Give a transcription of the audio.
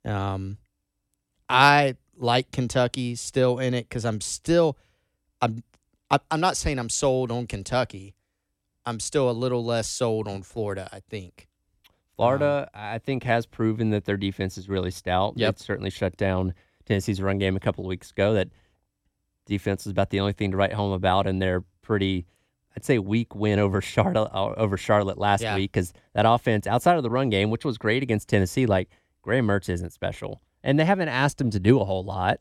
um, i like kentucky still in it because i'm still i'm i'm not saying i'm sold on kentucky i'm still a little less sold on florida i think Florida, I think, has proven that their defense is really stout. Yep. it certainly shut down Tennessee's run game a couple of weeks ago. That defense is about the only thing to write home about, and they're pretty, I'd say, weak win over Charlotte, over Charlotte last yeah. week because that offense, outside of the run game, which was great against Tennessee, like, Graham Mertz isn't special. And they haven't asked him to do a whole lot,